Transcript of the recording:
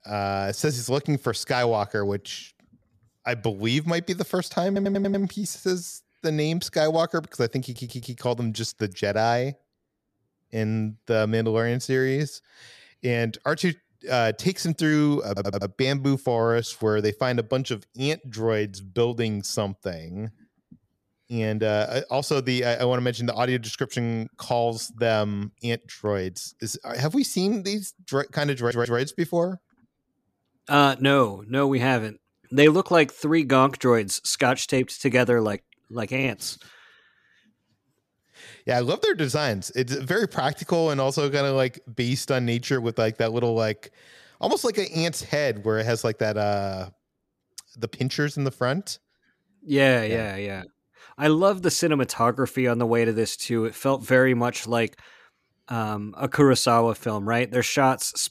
says he's looking for skywalker which i believe might be the first time he says the name skywalker because i think he called him just the jedi in the mandalorian series and r2 uh, takes him through a bamboo forest where they find a bunch of ant droids building something and uh, also the I, I want to mention the audio description calls them ant droids. Is, have we seen these dro- kind of droids before? Uh, no, no, we haven't. They look like three gonk droids scotch taped together, like like ants. Yeah, I love their designs. It's very practical and also kind of like based on nature, with like that little like almost like an ant's head, where it has like that uh the pinchers in the front. Yeah, yeah, yeah. yeah. I love the cinematography on the way to this too. It felt very much like, um, a Kurosawa film, right? There's shots